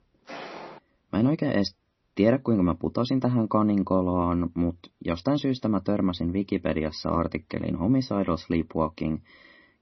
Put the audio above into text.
Mä en oikein esti tiedä kuinka mä putosin tähän kaninkoloon, mutta jostain syystä mä törmäsin Wikipediassa artikkelin Homicidal Sleepwalking,